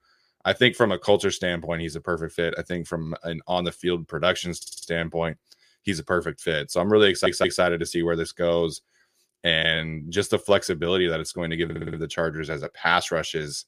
I think from a culture standpoint, he's a perfect fit. I think from an on the field production standpoint, he's a perfect fit. So I'm really excited to see where this goes, and just the flexibility that it's going to give the Chargers as a pass rushes is,